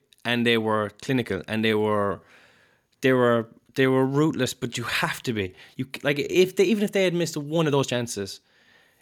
and they were clinical and they were they were, they were rootless but you have to be. You, like if they, even if they had missed one of those chances,